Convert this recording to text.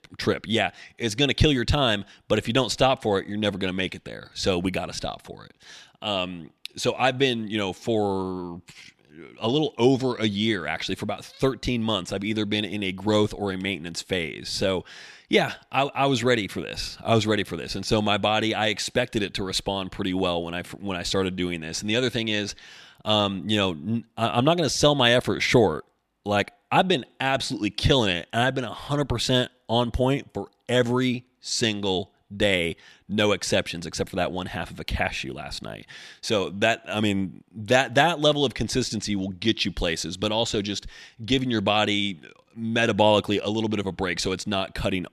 trip yeah it's going to kill your time but if you don't stop for it you're never going to make it there so we got to stop for it um, so i've been you know for a little over a year actually for about 13 months i've either been in a growth or a maintenance phase so yeah I, I was ready for this i was ready for this and so my body i expected it to respond pretty well when i when i started doing this and the other thing is um, you know i'm not going to sell my effort short like, I've been absolutely killing it, and I've been 100% on point for every single day no exceptions except for that one half of a cashew last night so that i mean that that level of consistency will get you places but also just giving your body metabolically a little bit of a break so it's not cutting